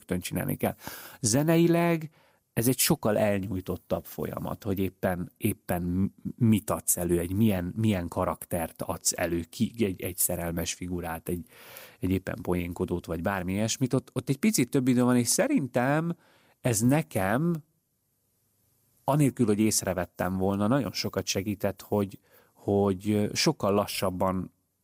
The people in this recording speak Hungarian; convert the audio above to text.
csinálni kell. Zeneileg. Ez egy sokkal elnyújtottabb folyamat, hogy éppen, éppen mit adsz elő, egy milyen, milyen karaktert adsz elő ki, egy, egy szerelmes figurát, egy, egy éppen poénkodót, vagy bármi ilyesmit. Ott, ott egy picit több idő van, és szerintem ez nekem, anélkül, hogy észrevettem volna, nagyon sokat segített, hogy, hogy sokkal lassabban,